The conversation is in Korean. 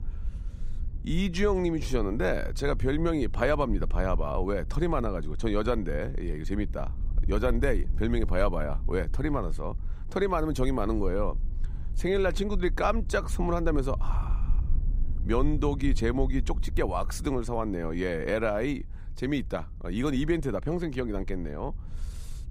이주영님이 주셨는데 제가 별명이 바야바입니다 바야바 왜 털이 많아가지고 전 여잔데 예, 이거 재밌다 여잔데 별명이 바야바야 왜 털이 많아서 털이 많으면 정이 많은 거예요 생일날 친구들이 깜짝 선물한다면서 아 면도기 제모기 쪽집게 왁스 등을 사왔네요 예 엘아이 재미있다 이건 이벤트다 평생 기억이 남겠네요